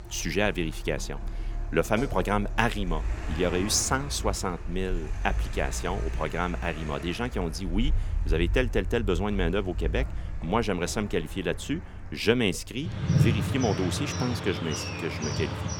sujet à la vérification. Le fameux programme Arima. Il y aurait eu 160 000 applications au programme Arima. Des gens qui ont dit oui, vous avez tel, tel, tel besoin de main-d'œuvre au Québec. Moi, j'aimerais ça me qualifier là-dessus. Je m'inscris, vérifier mon dossier, je pense que je, m'inscris, que je me qualifie.